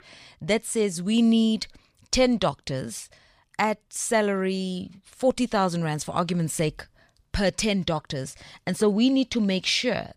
that says we need 10 doctors at salary 40,000 rands for argument's sake. Per 10 doctors. And so we need to make sure